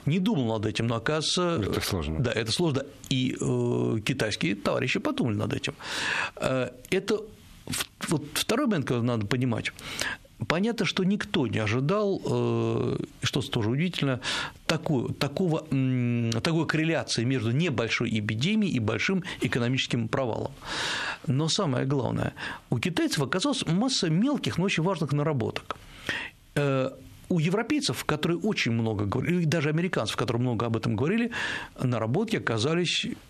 не думал над этим, но, оказывается... Это сложно. Да, это сложно, и китайские товарищи подумали над этим. Это вот второй момент, который надо понимать. Понятно, что никто не ожидал, что тоже удивительно, такой, такого, такой корреляции между небольшой эпидемией и большим экономическим провалом. Но самое главное, у китайцев оказалась масса мелких, но очень важных наработок. У европейцев, которые очень много говорили, или даже американцев, которые много об этом говорили, наработки оказались